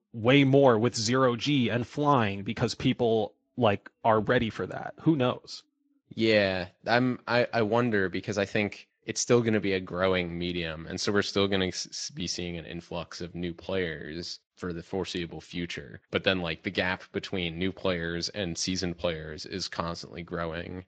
way more with 0g and flying because people like are ready for that who knows yeah, I'm I, I wonder because I think it's still going to be a growing medium and so we're still going to be seeing an influx of new players for the foreseeable future. But then like the gap between new players and seasoned players is constantly growing